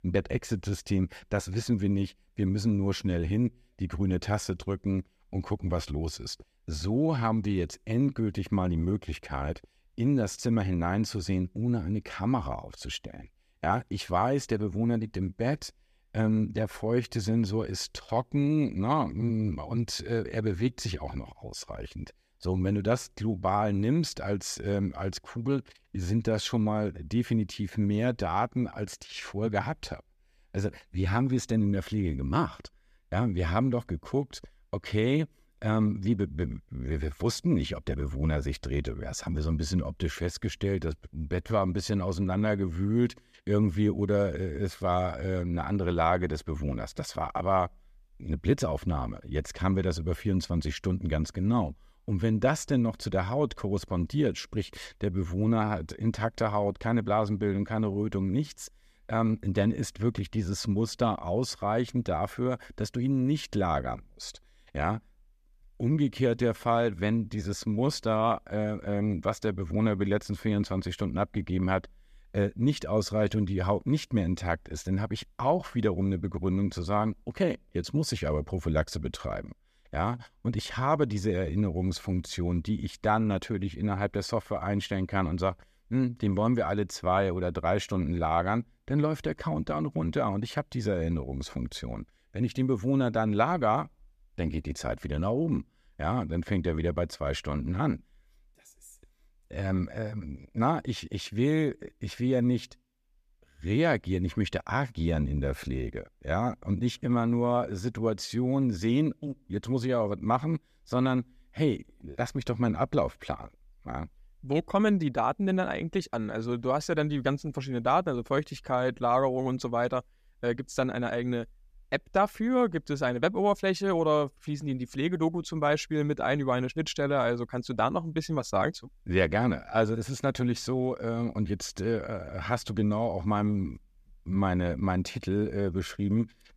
ein Bed-Exit-System. Das wissen wir nicht. Wir müssen nur schnell hin, die grüne Taste drücken und gucken, was los ist. So haben wir jetzt endgültig mal die Möglichkeit, in das Zimmer hineinzusehen, ohne eine Kamera aufzustellen. Ja, ich weiß, der Bewohner liegt im Bett, ähm, der feuchte Sensor ist trocken na, und äh, er bewegt sich auch noch ausreichend. So, wenn du das global nimmst als, ähm, als Kugel, sind das schon mal definitiv mehr Daten, als die ich vorher gehabt habe. Also, wie haben wir es denn in der Pflege gemacht? Ja, wir haben doch geguckt, okay. Ähm, wir, wir, wir wussten nicht, ob der Bewohner sich drehte. Das haben wir so ein bisschen optisch festgestellt. Das Bett war ein bisschen auseinandergewühlt irgendwie oder es war eine andere Lage des Bewohners. Das war aber eine Blitzaufnahme. Jetzt haben wir das über 24 Stunden ganz genau. Und wenn das denn noch zu der Haut korrespondiert, sprich, der Bewohner hat intakte Haut, keine Blasenbildung, keine Rötung, nichts, ähm, dann ist wirklich dieses Muster ausreichend dafür, dass du ihn nicht lagern musst. Ja. Umgekehrt der Fall, wenn dieses Muster, äh, äh, was der Bewohner über die letzten 24 Stunden abgegeben hat, äh, nicht ausreicht und die Haut nicht mehr intakt ist, dann habe ich auch wiederum eine Begründung zu sagen, okay, jetzt muss ich aber Prophylaxe betreiben. ja. Und ich habe diese Erinnerungsfunktion, die ich dann natürlich innerhalb der Software einstellen kann und sage, hm, den wollen wir alle zwei oder drei Stunden lagern, dann läuft der Countdown runter und ich habe diese Erinnerungsfunktion. Wenn ich den Bewohner dann lagere, dann geht die Zeit wieder nach oben. Ja, dann fängt er wieder bei zwei Stunden an. Das ist. Ähm, ähm, na, ich, ich, will, ich will ja nicht reagieren, ich möchte agieren in der Pflege. Ja? Und nicht immer nur Situationen sehen, jetzt muss ich auch was machen, sondern, hey, lass mich doch meinen Ablauf planen. Ja? Wo kommen die Daten denn dann eigentlich an? Also, du hast ja dann die ganzen verschiedenen Daten, also Feuchtigkeit, Lagerung und so weiter. Da Gibt es dann eine eigene? App dafür? Gibt es eine Weboberfläche oder fließen die in die Pflegedoku zum Beispiel mit ein über eine Schnittstelle? Also kannst du da noch ein bisschen was sagen? Zu? Sehr gerne. Also es ist natürlich so, und jetzt hast du genau auch mein, meine, meinen Titel beschrieben.